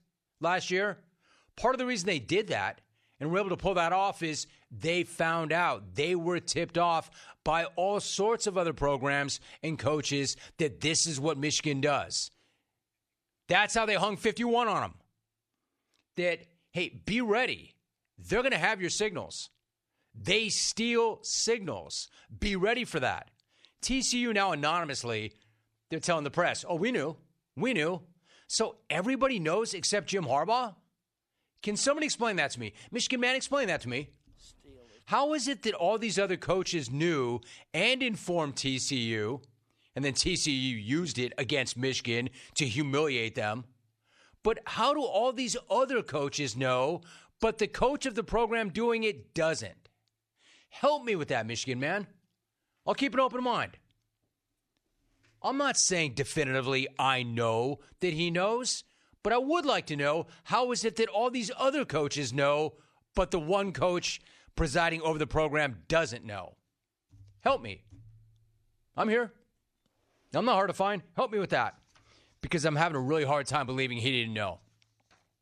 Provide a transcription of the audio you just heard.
last year? Part of the reason they did that and we're able to pull that off is they found out they were tipped off by all sorts of other programs and coaches that this is what michigan does that's how they hung 51 on them that hey be ready they're going to have your signals they steal signals be ready for that tcu now anonymously they're telling the press oh we knew we knew so everybody knows except jim harbaugh can somebody explain that to me? Michigan man, explain that to me. How is it that all these other coaches knew and informed TCU, and then TCU used it against Michigan to humiliate them? But how do all these other coaches know, but the coach of the program doing it doesn't? Help me with that, Michigan man. I'll keep an open mind. I'm not saying definitively I know that he knows but i would like to know how is it that all these other coaches know but the one coach presiding over the program doesn't know help me i'm here i'm not hard to find help me with that because i'm having a really hard time believing he didn't know